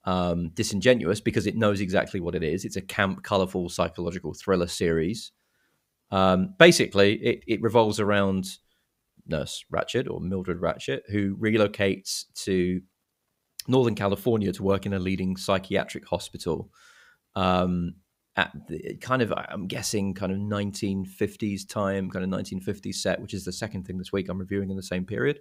disingenuous because it knows exactly what it is. It's a camp, colorful psychological thriller series. Um, basically, it, it revolves around Nurse Ratchet or Mildred Ratchet, who relocates to Northern California to work in a leading psychiatric hospital um, at the kind of, I'm guessing, kind of 1950s time, kind of 1950s set, which is the second thing this week I'm reviewing in the same period.